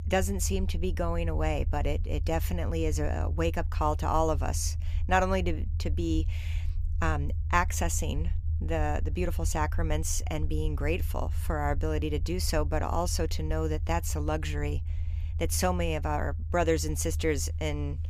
doesn't seem to be going away. But it, it definitely is a wake-up call to all of us. Not only to, to be um, accessing the, the beautiful sacraments and being grateful for our ability to do so, but also to know that that's a luxury that so many of our brothers and sisters in